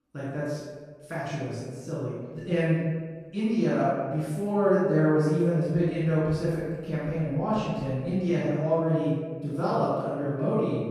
Like, that's fatuous. That's silly. And India, before there was even this big Indo Pacific campaign in Washington, India had already developed under Modi,